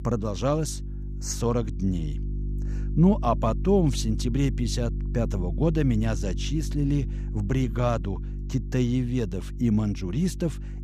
продолжалась 40 дней. Ну, а потом, в сентябре 1955 года, меня зачислили в бригаду китаеведов и манджуристов